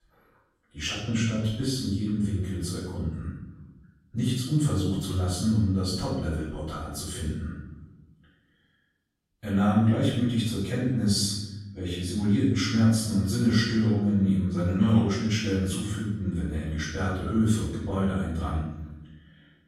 die Schattenstadt bis in jeden Winkel zu erkunden, nichts unversucht zu lassen, um das Top-Level-Portal zu finden. Er nahm gleichmütig zur Kenntnis, welche simulierten Schmerzen und Sinnestörungen ihm seine Neuroschnittstellen zufügten, wenn er in gesperrte Höfe und Gebäude eindrang.